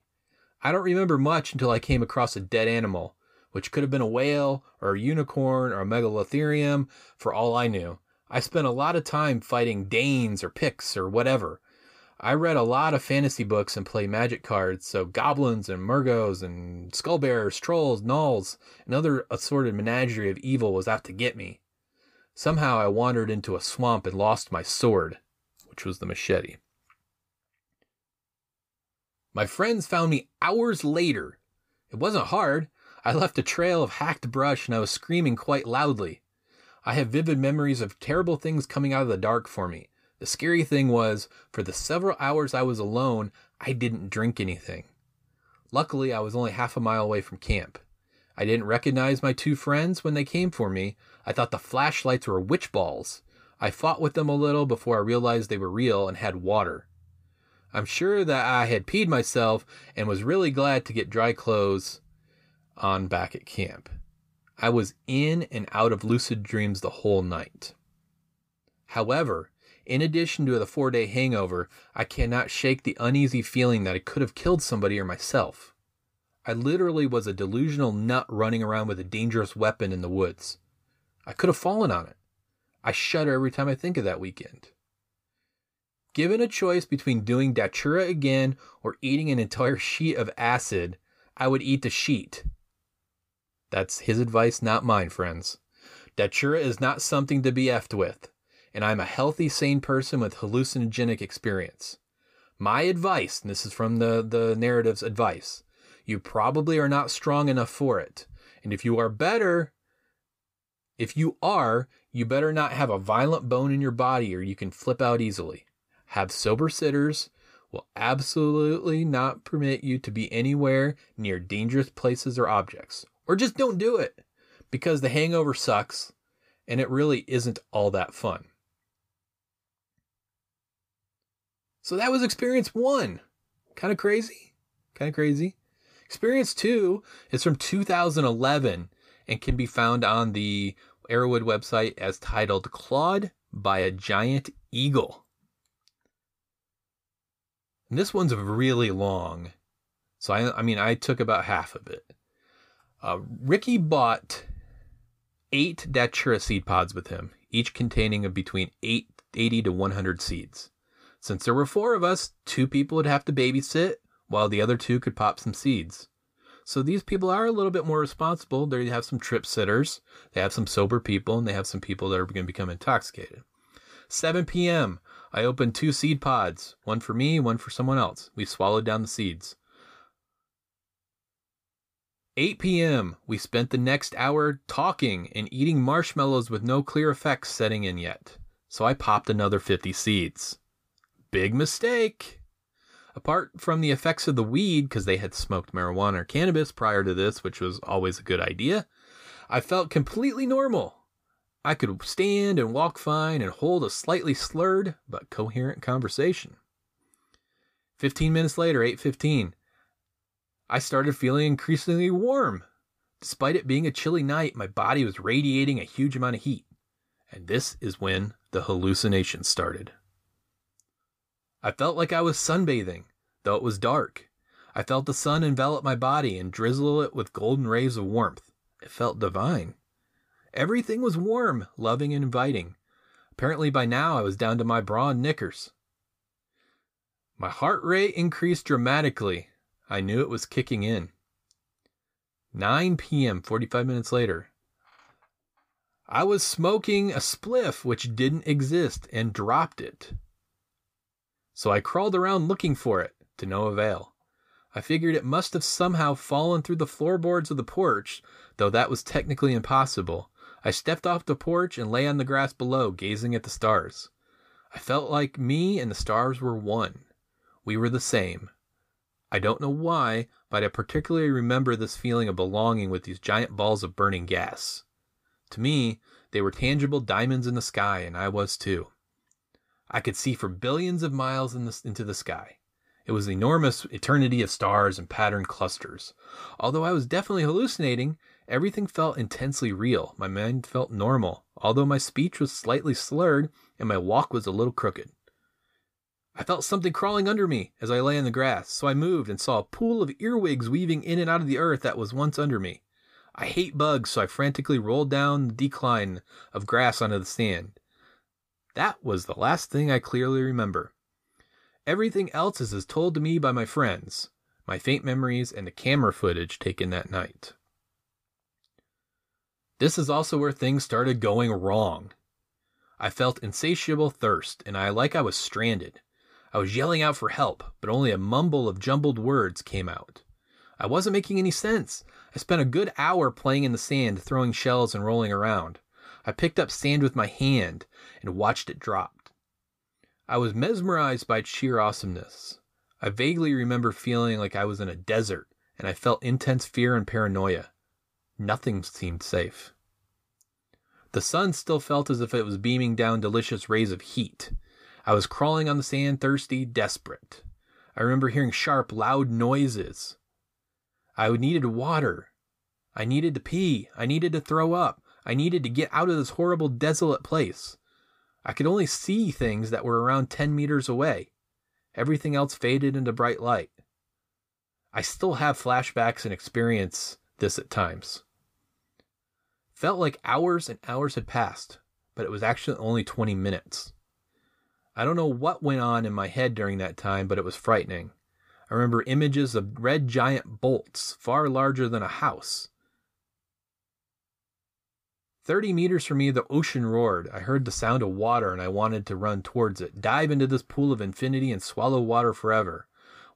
I don't remember much until I came across a dead animal, which could have been a whale or a unicorn or a megalotherium, for all I knew. I spent a lot of time fighting Danes or Picts or whatever. I read a lot of fantasy books and play magic cards, so goblins and Murgos and Skullbearers, Trolls, Gnolls, and other assorted menagerie of evil was out to get me. Somehow I wandered into a swamp and lost my sword, which was the machete. My friends found me hours later. It wasn't hard. I left a trail of hacked brush and I was screaming quite loudly. I have vivid memories of terrible things coming out of the dark for me. The scary thing was, for the several hours I was alone, I didn't drink anything. Luckily, I was only half a mile away from camp. I didn't recognize my two friends when they came for me. I thought the flashlights were witch balls. I fought with them a little before I realized they were real and had water. I'm sure that I had peed myself and was really glad to get dry clothes on back at camp. I was in and out of lucid dreams the whole night. However, in addition to the four day hangover, I cannot shake the uneasy feeling that I could have killed somebody or myself. I literally was a delusional nut running around with a dangerous weapon in the woods. I could have fallen on it. I shudder every time I think of that weekend. Given a choice between doing datura again or eating an entire sheet of acid, I would eat the sheet. That's his advice, not mine, friends. Datura is not something to be effed with and i'm a healthy sane person with hallucinogenic experience. my advice, and this is from the, the narrative's advice, you probably are not strong enough for it. and if you are better, if you are, you better not have a violent bone in your body or you can flip out easily. have sober sitters. will absolutely not permit you to be anywhere near dangerous places or objects. or just don't do it because the hangover sucks and it really isn't all that fun. So that was experience one, kind of crazy, kind of crazy. Experience two is from 2011 and can be found on the Arrowwood website as titled "Claude by a Giant Eagle." And this one's really long, so I, I mean I took about half of it. Uh, Ricky bought eight datura seed pods with him, each containing of between eight, 80 to 100 seeds. Since there were four of us, two people would have to babysit while the other two could pop some seeds. So these people are a little bit more responsible. They have some trip sitters, they have some sober people, and they have some people that are going to become intoxicated. 7 p.m. I opened two seed pods one for me, one for someone else. We swallowed down the seeds. 8 p.m. We spent the next hour talking and eating marshmallows with no clear effects setting in yet. So I popped another 50 seeds big mistake. apart from the effects of the weed (cause they had smoked marijuana or cannabis prior to this, which was always a good idea), i felt completely normal. i could stand and walk fine and hold a slightly slurred but coherent conversation. fifteen minutes later, 8:15. i started feeling increasingly warm. despite it being a chilly night, my body was radiating a huge amount of heat. and this is when the hallucinations started. I felt like I was sunbathing, though it was dark. I felt the sun envelop my body and drizzle it with golden rays of warmth. It felt divine. Everything was warm, loving, and inviting. Apparently, by now, I was down to my bra and knickers. My heart rate increased dramatically. I knew it was kicking in. 9 p.m., 45 minutes later. I was smoking a spliff which didn't exist and dropped it. So I crawled around looking for it, to no avail. I figured it must have somehow fallen through the floorboards of the porch, though that was technically impossible. I stepped off the porch and lay on the grass below, gazing at the stars. I felt like me and the stars were one. We were the same. I don't know why, but I particularly remember this feeling of belonging with these giant balls of burning gas. To me, they were tangible diamonds in the sky, and I was too. I could see for billions of miles in the, into the sky. It was an enormous eternity of stars and patterned clusters. Although I was definitely hallucinating, everything felt intensely real. My mind felt normal, although my speech was slightly slurred and my walk was a little crooked. I felt something crawling under me as I lay in the grass, so I moved and saw a pool of earwigs weaving in and out of the earth that was once under me. I hate bugs, so I frantically rolled down the decline of grass onto the sand. That was the last thing I clearly remember. Everything else is as told to me by my friends, my faint memories and the camera footage taken that night. This is also where things started going wrong. I felt insatiable thirst and I like I was stranded. I was yelling out for help, but only a mumble of jumbled words came out. I wasn't making any sense. I spent a good hour playing in the sand, throwing shells and rolling around. I picked up sand with my hand and watched it drop. I was mesmerized by its sheer awesomeness. I vaguely remember feeling like I was in a desert, and I felt intense fear and paranoia. Nothing seemed safe. The sun still felt as if it was beaming down delicious rays of heat. I was crawling on the sand, thirsty, desperate. I remember hearing sharp, loud noises. I needed water. I needed to pee. I needed to throw up. I needed to get out of this horrible, desolate place. I could only see things that were around 10 meters away. Everything else faded into bright light. I still have flashbacks and experience this at times. Felt like hours and hours had passed, but it was actually only 20 minutes. I don't know what went on in my head during that time, but it was frightening. I remember images of red giant bolts far larger than a house. 30 meters from me, the ocean roared. I heard the sound of water and I wanted to run towards it, dive into this pool of infinity and swallow water forever.